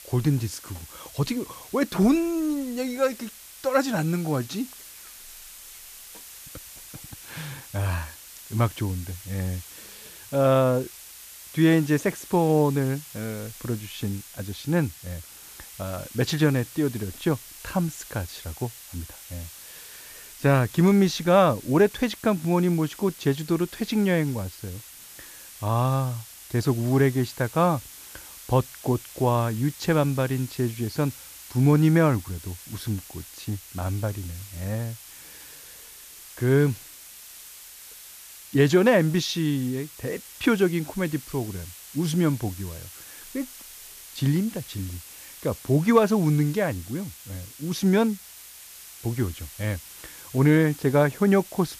골든 디스크. 어떻게 왜돈 얘기가 이렇게 떨어지지 않는 거지? 음악 좋은데, 예. 어, 아, 뒤에 이제 색스폰을 어, 불어주신 아저씨는, 예, 아, 며칠 전에 띄워드렸죠. 탐스카시라고 합니다. 예. 자, 김은미 씨가 올해 퇴직한 부모님 모시고 제주도로 퇴직여행 왔어요. 아, 계속 우울해 계시다가, 벚꽃과 유채만발인 제주에선 부모님의 얼굴에도 웃음꽃이 만발이네요. 예. 그, 예전에 MBC의 대표적인 코미디 프로그램, 웃으면 복이 와요. 그게 진리입니다, 진리. 그러니까, 복이 와서 웃는 게 아니고요. 예, 웃으면 복이 오죠. 예, 오늘 제가 현역